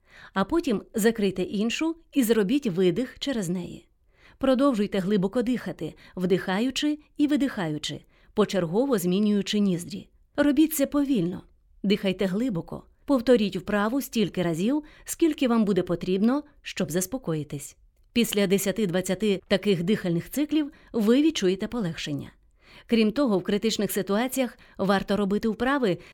а потім закрийте іншу і зробіть видих через неї. Продовжуйте глибоко дихати, вдихаючи і видихаючи, почергово змінюючи ніздрі. Робіть це повільно, дихайте глибоко, повторіть вправу стільки разів, скільки вам буде потрібно, щоб заспокоїтись. Після 10-20 таких дихальних циклів ви відчуєте полегшення. Крім того, в критичних ситуаціях варто робити вправи,